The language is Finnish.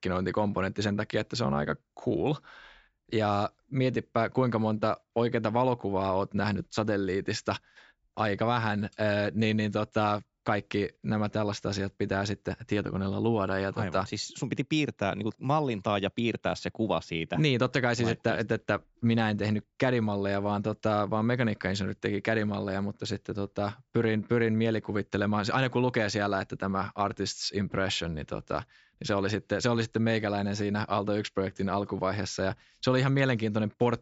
sen takia, että se on aika cool. Ja mietipä, kuinka monta oikeaa valokuvaa olet nähnyt satelliitista aika vähän, niin, niin tota, kaikki nämä tällaiset asiat pitää sitten tietokoneella luoda. Ja Aivan, tota, siis sun piti piirtää, niin mallintaa ja piirtää se kuva siitä. Niin, totta kai laittaa. siis, että, että, minä en tehnyt kädimalleja, vaan, tota, vaan mekaniikka nyt teki kädimalleja, mutta sitten tota, pyrin, pyrin mielikuvittelemaan. Aina kun lukee siellä, että tämä artist's impression, niin, tota, niin se, oli sitten, se oli sitten meikäläinen siinä Alto 1-projektin alkuvaiheessa. Ja se oli ihan mielenkiintoinen